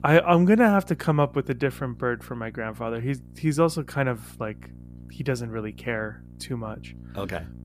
I, I'm going to have to come up with a different bird for my grandfather. He's he's also kind of like he doesn't really care too much. Okay.